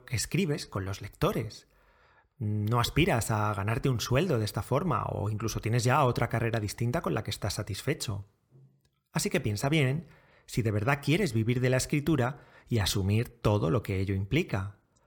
que escribes con los lectores. No aspiras a ganarte un sueldo de esta forma o incluso tienes ya otra carrera distinta con la que estás satisfecho. Así que piensa bien si de verdad quieres vivir de la escritura y asumir todo lo que ello implica.